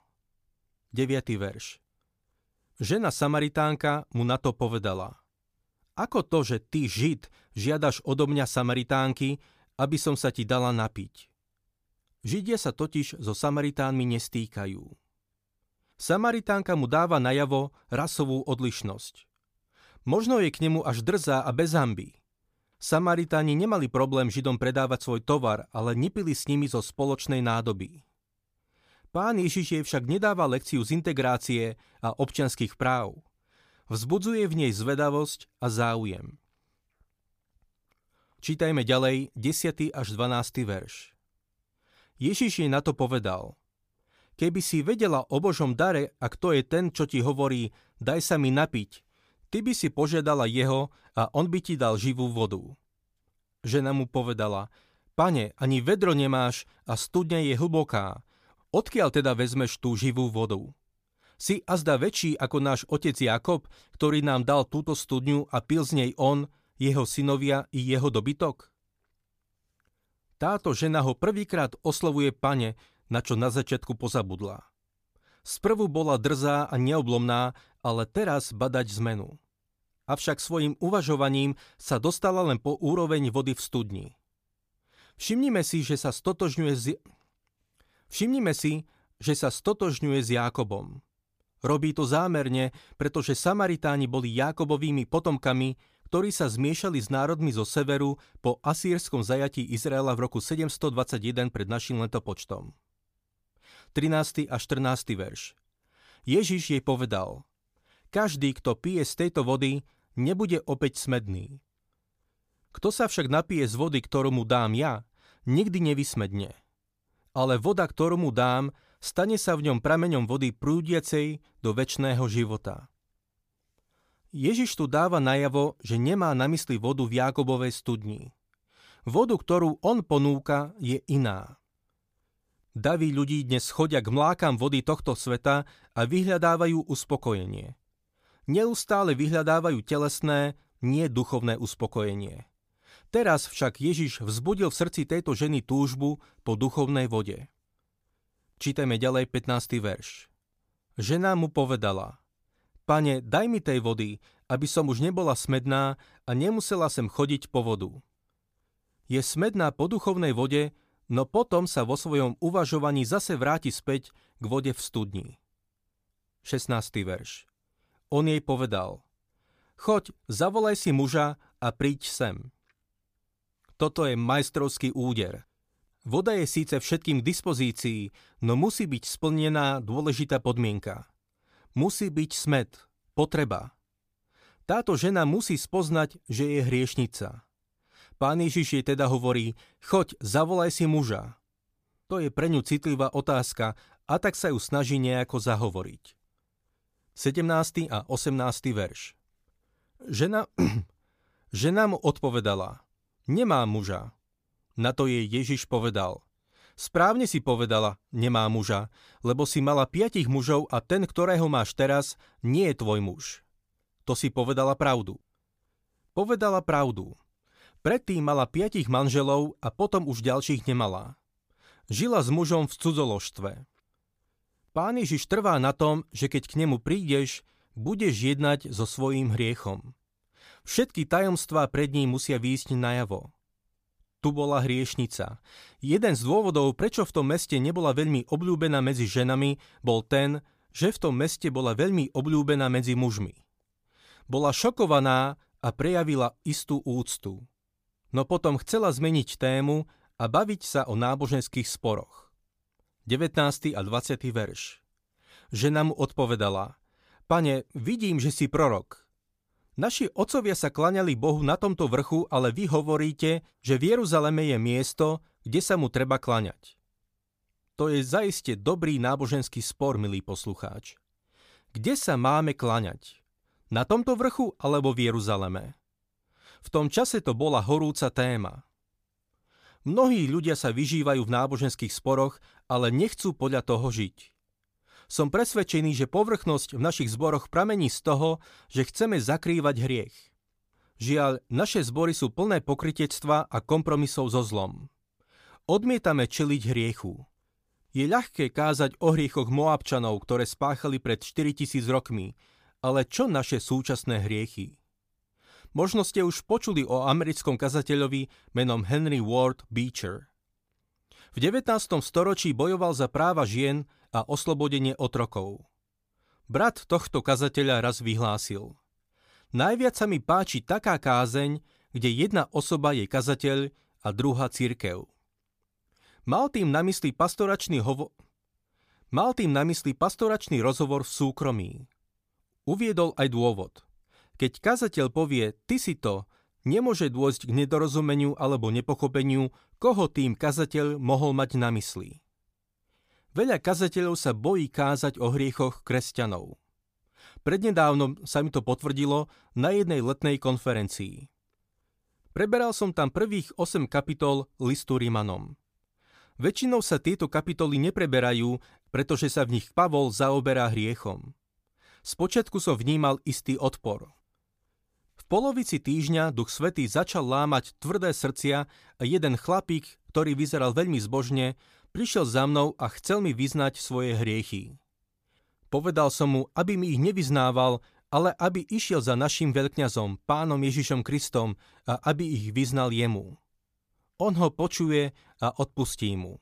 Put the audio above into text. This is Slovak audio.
9. verš Žena Samaritánka mu na to povedala. Ako to, že ty, Žid, žiadaš odo mňa, Samaritánky, aby som sa ti dala napiť? Židia sa totiž so Samaritánmi nestýkajú. Samaritánka mu dáva najavo rasovú odlišnosť. Možno je k nemu až drzá a bezambí. Samaritáni nemali problém Židom predávať svoj tovar, ale nepili s nimi zo spoločnej nádoby. Pán Ježiš však nedáva lekciu z integrácie a občianských práv. Vzbudzuje v nej zvedavosť a záujem. Čítajme ďalej 10. až 12. verš. Ježiš jej na to povedal. Keby si vedela o Božom dare, a kto je ten, čo ti hovorí, daj sa mi napiť, Ty by si požiadala jeho a on by ti dal živú vodu. Žena mu povedala: Pane, ani vedro nemáš a studňa je hlboká. Odkiaľ teda vezmeš tú živú vodu? Si azda väčší ako náš otec Jakob, ktorý nám dal túto studňu a pil z nej on, jeho synovia i jeho dobytok? Táto žena ho prvýkrát oslovuje, pane, na čo na začiatku pozabudla. Sprvu bola drzá a neoblomná, ale teraz badať zmenu. Avšak svojim uvažovaním sa dostala len po úroveň vody v studni. Všimnime si, že sa stotožňuje z... Všimnime si, že sa s Jákobom. Robí to zámerne, pretože Samaritáni boli Jákobovými potomkami, ktorí sa zmiešali s národmi zo severu po asírskom zajatí Izraela v roku 721 pred našim letopočtom. 13. a 14. verš. Ježiš jej povedal, každý, kto pije z tejto vody, nebude opäť smedný. Kto sa však napije z vody, ktorú mu dám ja, nikdy nevysmedne. Ale voda, ktorú mu dám, stane sa v ňom prameňom vody prúdiacej do väčšného života. Ježiš tu dáva najavo, že nemá na mysli vodu v Jákobovej studni. Vodu, ktorú on ponúka, je iná. Daví ľudí dnes chodia k mlákam vody tohto sveta a vyhľadávajú uspokojenie. Neustále vyhľadávajú telesné, nie duchovné uspokojenie. Teraz však Ježiš vzbudil v srdci tejto ženy túžbu po duchovnej vode. Čítame ďalej 15. verš. Žena mu povedala, Pane, daj mi tej vody, aby som už nebola smedná a nemusela sem chodiť po vodu. Je smedná po duchovnej vode, No potom sa vo svojom uvažovaní zase vráti späť k vode v studni. 16. verš. On jej povedal: Choď, zavolaj si muža a príď sem. Toto je majstrovský úder. Voda je síce všetkým k dispozícii, no musí byť splnená dôležitá podmienka. Musí byť smet, potreba. Táto žena musí spoznať, že je hriešnica. Pán Ježiš jej teda hovorí: Choď, zavolaj si muža. To je pre ňu citlivá otázka. A tak sa ju snaží nejako zahovoriť. 17. a 18. verš. Žena, žena mu odpovedala: Nemá muža. Na to jej Ježiš povedal: Správne si povedala, nemá muža, lebo si mala piatich mužov a ten, ktorého máš teraz, nie je tvoj muž. To si povedala pravdu. Povedala pravdu. Predtým mala piatich manželov a potom už ďalších nemala. Žila s mužom v cudzološtve. Pán Ježiš trvá na tom, že keď k nemu prídeš, budeš jednať so svojím hriechom. Všetky tajomstvá pred ním musia výjsť najavo. Tu bola hriešnica. Jeden z dôvodov, prečo v tom meste nebola veľmi obľúbená medzi ženami, bol ten, že v tom meste bola veľmi obľúbená medzi mužmi. Bola šokovaná a prejavila istú úctu. No potom chcela zmeniť tému a baviť sa o náboženských sporoch. 19. a 20. verš. Žena mu odpovedala: Pane, vidím, že si prorok. Naši ocovia sa klaňali Bohu na tomto vrchu, ale vy hovoríte, že v Jeruzaleme je miesto, kde sa mu treba klaňať. To je zaiste dobrý náboženský spor, milý poslucháč. Kde sa máme klaňať? Na tomto vrchu alebo v Jeruzaleme? V tom čase to bola horúca téma. Mnohí ľudia sa vyžívajú v náboženských sporoch, ale nechcú podľa toho žiť. Som presvedčený, že povrchnosť v našich zboroch pramení z toho, že chceme zakrývať hriech. Žiaľ, naše zbory sú plné pokrytectva a kompromisov so zlom. Odmietame čeliť hriechu. Je ľahké kázať o hriechoch Moabčanov, ktoré spáchali pred 4000 rokmi, ale čo naše súčasné hriechy? Možno ste už počuli o americkom kazateľovi menom Henry Ward Beecher. V 19. storočí bojoval za práva žien a oslobodenie otrokov. Brat tohto kazateľa raz vyhlásil. Najviac sa mi páči taká kázeň, kde jedna osoba je kazateľ a druhá církev. Mal tým na mysli pastoračný hovor... Mal tým na mysli pastoračný rozhovor v súkromí. Uviedol aj dôvod. Keď kazateľ povie, ty si to, nemôže dôjsť k nedorozumeniu alebo nepochopeniu, koho tým kazateľ mohol mať na mysli. Veľa kazateľov sa bojí kázať o hriechoch kresťanov. Prednedávno sa mi to potvrdilo na jednej letnej konferencii. Preberal som tam prvých 8 kapitol listu Rimanom. Väčšinou sa tieto kapitoly nepreberajú, pretože sa v nich Pavol zaoberá hriechom. Spočiatku som vnímal istý odpor, polovici týždňa Duch Svetý začal lámať tvrdé srdcia a jeden chlapík, ktorý vyzeral veľmi zbožne, prišiel za mnou a chcel mi vyznať svoje hriechy. Povedal som mu, aby mi ich nevyznával, ale aby išiel za našim veľkňazom, pánom Ježišom Kristom a aby ich vyznal jemu. On ho počuje a odpustí mu.